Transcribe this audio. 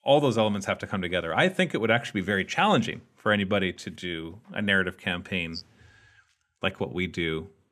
all those elements have to come together. I think it would actually be very challenging for anybody to do a narrative campaign like what we do,